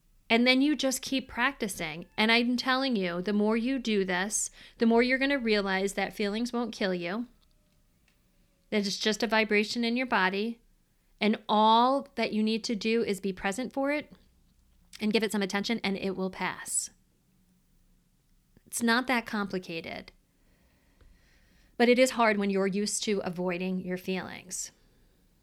And then you just keep practicing. And I'm telling you, the more you do this, the more you're gonna realize that feelings won't kill you, that it's just a vibration in your body. And all that you need to do is be present for it. And give it some attention and it will pass. It's not that complicated, but it is hard when you're used to avoiding your feelings.